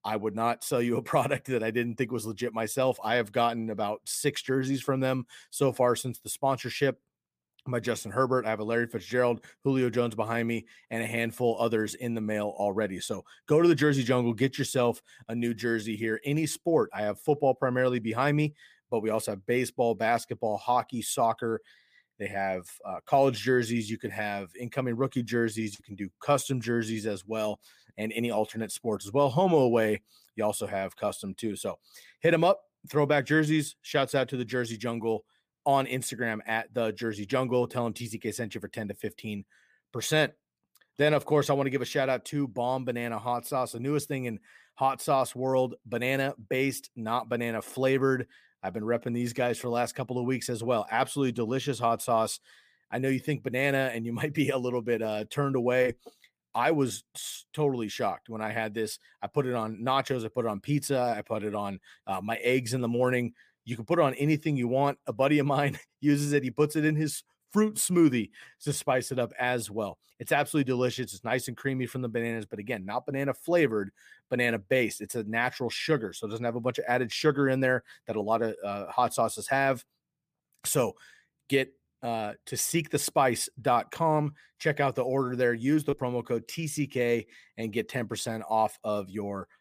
I would not sell you a product that I didn't think was legit myself. I have gotten about six jerseys from them so far since the sponsorship. My Justin Herbert, I have a Larry Fitzgerald, Julio Jones behind me, and a handful others in the mail already. So go to the Jersey Jungle, get yourself a new jersey here. Any sport, I have football primarily behind me, but we also have baseball, basketball, hockey, soccer. They have uh, college jerseys. You can have incoming rookie jerseys. You can do custom jerseys as well, and any alternate sports as well. Homo away, you also have custom too. So hit them up, throw back jerseys. Shouts out to the Jersey Jungle. On Instagram at the Jersey Jungle, tell them TZK sent you for 10 to 15%. Then, of course, I want to give a shout out to Bomb Banana Hot Sauce, the newest thing in hot sauce world, banana based, not banana flavored. I've been repping these guys for the last couple of weeks as well. Absolutely delicious hot sauce. I know you think banana and you might be a little bit uh, turned away. I was totally shocked when I had this. I put it on nachos, I put it on pizza, I put it on uh, my eggs in the morning. You can put it on anything you want. A buddy of mine uses it. He puts it in his fruit smoothie to spice it up as well. It's absolutely delicious. It's nice and creamy from the bananas, but again, not banana-flavored, banana-based. It's a natural sugar, so it doesn't have a bunch of added sugar in there that a lot of uh, hot sauces have. So get uh, to seekthespice.com. Check out the order there. Use the promo code TCK and get 10% off of your